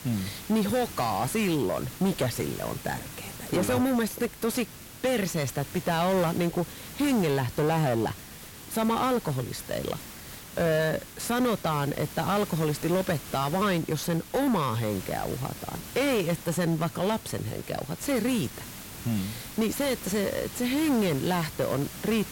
niin hokaa silloin, mikä sille on tärkeää. Kyllä. Ja se on mun mielestä tosi perseestä, että pitää olla niin hengenlähtö lähellä. Sama alkoholisteilla. Öö, sanotaan, että alkoholisti lopettaa vain, jos sen omaa henkeä uhataan. Ei, että sen vaikka lapsen henkeä uhataan. Se ei riitä. Hmm. Niin se että, se, että se hengen lähtö on